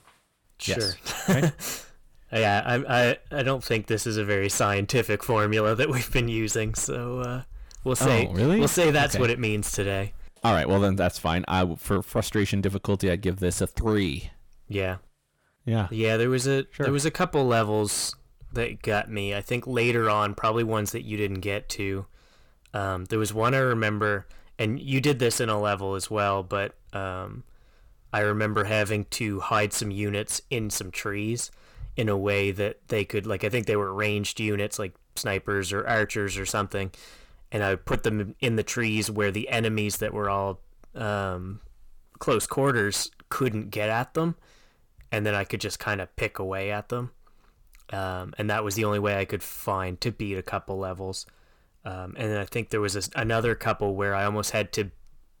Sure. Yes. right? Yeah, i I I don't think this is a very scientific formula that we've been using, so uh we'll say oh, really? we'll say that's okay. what it means today. All right, well then that's fine. I for frustration difficulty I'd give this a 3. Yeah. Yeah. Yeah, there was a sure. there was a couple levels that got me. I think later on, probably ones that you didn't get to. Um, there was one I remember and you did this in a level as well, but um, I remember having to hide some units in some trees in a way that they could like I think they were ranged units like snipers or archers or something. And I would put them in the trees where the enemies that were all um, close quarters couldn't get at them. And then I could just kind of pick away at them. Um, and that was the only way I could find to beat a couple levels. Um, and then I think there was a, another couple where I almost had to